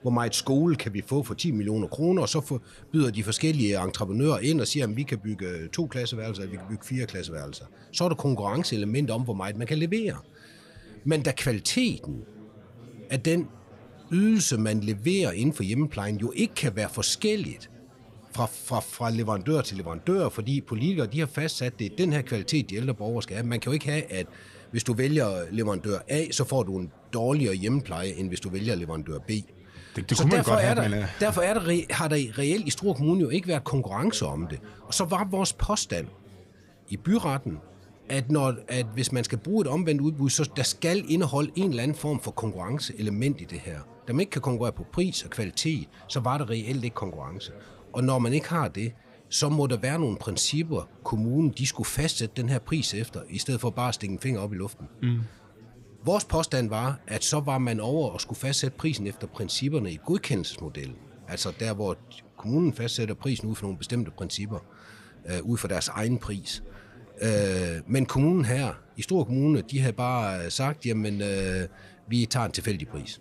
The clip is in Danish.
hvor meget skole kan vi få for 10 millioner kroner, og så for, byder de forskellige entreprenører ind og siger, at vi kan bygge to klasseværelser, eller vi kan bygge fire klasseværelser. Så er der konkurrenceelement om, hvor meget man kan levere. Men da kvaliteten af den ydelse, man leverer inden for hjemmeplejen, jo ikke kan være forskelligt, fra, fra, fra leverandør til leverandør, fordi politikere de har fastsat at det er den her kvalitet, de ældre borgere skal have. Man kan jo ikke have, at hvis du vælger leverandør A, så får du en dårligere hjemmepleje, end hvis du vælger leverandør B. Det, det kunne så man godt have, der, men... Derfor er der, har der reelt i Storup Kommune jo ikke været konkurrence om det. Og så var vores påstand i byretten, at, når, at hvis man skal bruge et omvendt udbud, så der skal indeholde en eller anden form for konkurrenceelement i det her. Da man ikke kan konkurrere på pris og kvalitet, så var der reelt ikke konkurrence. Og når man ikke har det, så må der være nogle principper, kommunen de skulle fastsætte den her pris efter, i stedet for bare at stikke en finger op i luften. Mm. Vores påstand var, at så var man over og skulle fastsætte prisen efter principperne i godkendelsesmodellen. Altså der, hvor kommunen fastsætter prisen ud fra nogle bestemte principper, øh, ud fra deres egen pris. Øh, men kommunen her, i store kommuner, de havde bare sagt, at øh, vi tager en tilfældig pris.